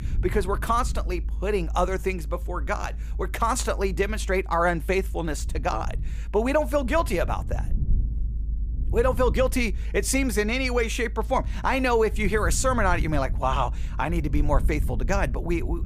because we're constantly putting other things before God. We're constantly demonstrate our unfaithfulness to God, but we don't feel guilty about that. We don't feel guilty. It seems in any way, shape, or form. I know if you hear a sermon on it, you may be like, "Wow, I need to be more faithful to God." But we, we